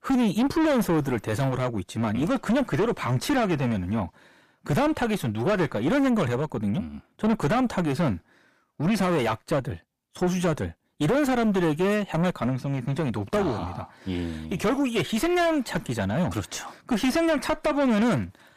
흔히 인플루언서들을 대상으로 하고 있지만 이걸 그냥 그대로 방치를 하게 되면요. 그다음 타겟은 누가 될까 이런 생각을 해봤거든요. 저는 그다음 타겟은 우리 사회 약자들 소수자들 이런 사람들에게 향할 가능성이 굉장히 높다고 아, 봅니다. 예. 이 결국 이게 희생양 찾기잖아요. 그렇죠. 그 희생양 찾다 보면은